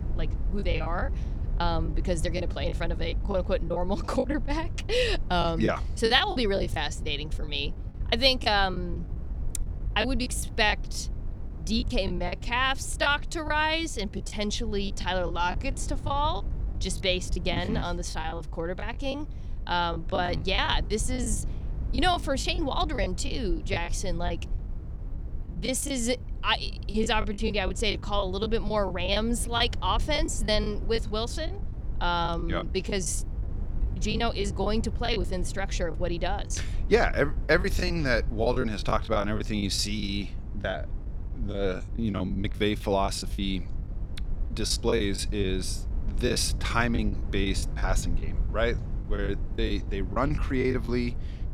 like who they are, um, because they're going to play in front of a quote unquote normal quarterback. um, yeah. So that will be really fascinating for me. I think um, I would expect. DK Metcalf stock to rise and potentially Tyler Lockett's to fall, just based again mm-hmm. on the style of quarterbacking. Um, but mm-hmm. yeah, this is you know for Shane Waldron too, Jackson. Like this is I, his opportunity, I would say, to call a little bit more Rams like offense than with Wilson, um, yep. because Gino is going to play within the structure of what he does. Yeah, ev- everything that Waldron has talked about and everything you see that the you know mcveigh philosophy displays is this timing based passing game right where they they run creatively